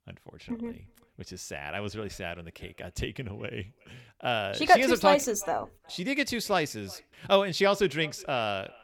unfortunately, mm-hmm. which is sad. I was really sad when the cake got taken away. Uh, she got she two slices, talk- though. She did get two slices. Oh, and she also drinks